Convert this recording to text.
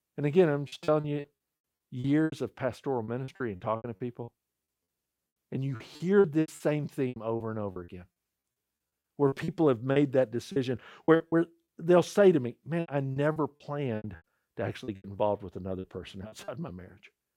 And again, I'm just telling you years of pastoral ministry and talking to people, and you hear this same theme over and over again. Where people have made that decision, where, where they'll say to me, Man, I never planned to actually get involved with another person outside my marriage.